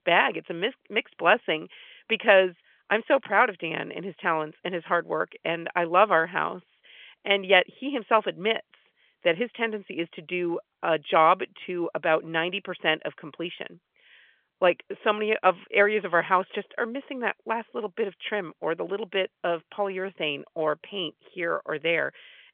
bag, it's a mis- mixed blessing because I'm so proud of Dan and his talents and his hard work. And I love our house. And yet he himself admits that his tendency is to do a job to about 90% of completion like so many of areas of our house just are missing that last little bit of trim or the little bit of polyurethane or paint here or there